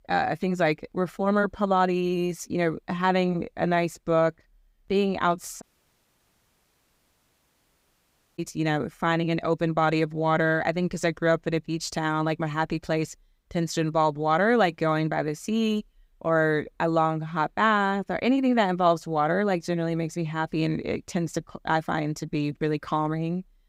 uh, things like reformer Pilates. You know, having a nice book, being outside great. You know, finding an open body of water. I think because I grew up in a beach town, like my happy place. Tends to involve water, like going by the sea or a long hot bath or anything that involves water, like generally makes me happy. And it tends to, I find, to be really calming.